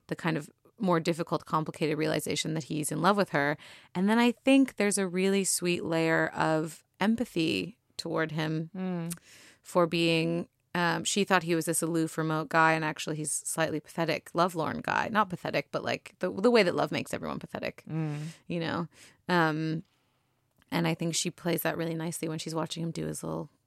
the kind of more difficult, complicated realization that he's in love with her. And then I think there's a really sweet layer of empathy toward him mm. for being, um, she thought he was this aloof, remote guy. And actually, he's slightly pathetic, lovelorn guy. Not pathetic, but like the, the way that love makes everyone pathetic, mm. you know? Um, and I think she plays that really nicely when she's watching him do his little.